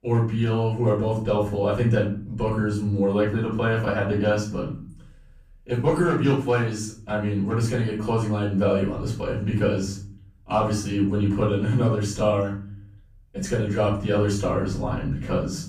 or Beale, who are both doubtful, I think that Booker's more likely to play if I had to guess. But if Booker or Beale plays, I mean, we're just going to get closing line and value on this play because obviously when you put in another star, it's going to drop the other star's line because